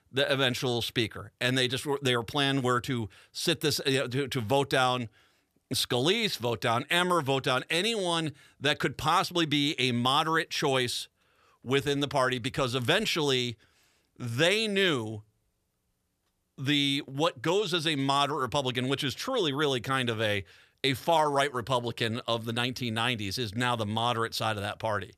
the eventual speaker. And they just their were plan were to sit this you know, to, to vote down Scalise, vote down Emmer, vote down anyone that could possibly be a moderate choice within the party because eventually they knew. The what goes as a moderate Republican, which is truly, really kind of a, a far right Republican of the 1990s, is now the moderate side of that party.